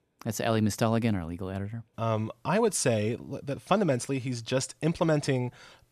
that's ellie mistel our legal editor um, i would say that fundamentally he's just implementing